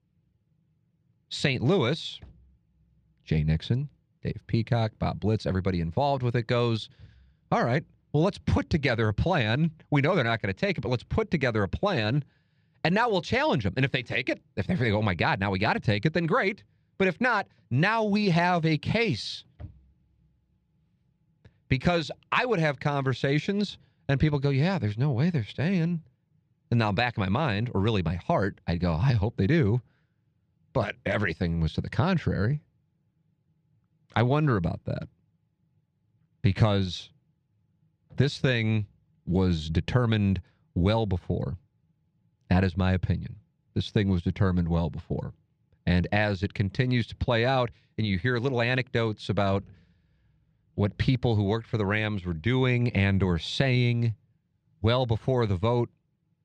St. Louis, Jay Nixon, Dave Peacock, Bob Blitz, everybody involved with it goes, All right, well, let's put together a plan. We know they're not going to take it, but let's put together a plan, and now we'll challenge them. And if they take it, if they, if they go, Oh my God, now we got to take it, then great. But if not, now we have a case. Because I would have conversations and people go, Yeah, there's no way they're staying. And now, back in my mind, or really my heart, I'd go, I hope they do. But everything was to the contrary. I wonder about that because this thing was determined well before. That is my opinion. This thing was determined well before. And as it continues to play out, and you hear little anecdotes about, what people who worked for the Rams were doing and or saying well before the vote,